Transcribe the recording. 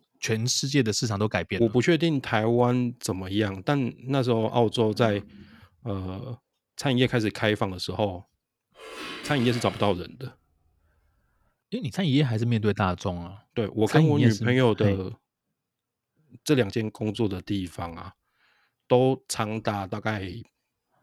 ，全世界的市场都改变我不确定台湾怎么样，但那时候澳洲在、嗯、呃餐饮业开始开放的时候，餐饮业是找不到人的，因为你餐饮业还是面对大众啊？对我跟我女朋友的。这两间工作的地方啊，都长达大概